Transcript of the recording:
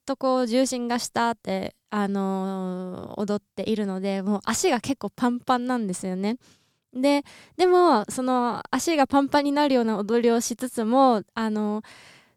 とこう重心が下って、あのー、踊っているのでもう足が結構パンパンなんですよねで,でもその足がパンパンになるような踊りをしつつも、あのー